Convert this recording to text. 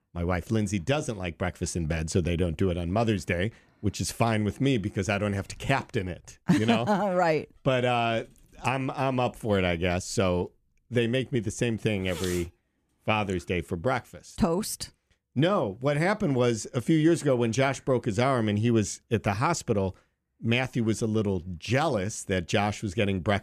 My wife Lindsay doesn't like breakfast in bed, so they don't do it on Mother's Day, which is fine with me because I don't have to captain it. You know, right? But uh, I'm I'm up for it, I guess. So they make me the same thing every Father's Day for breakfast: toast. No, what happened was a few years ago when Josh broke his arm and he was at the hospital, Matthew was a little jealous that Josh was getting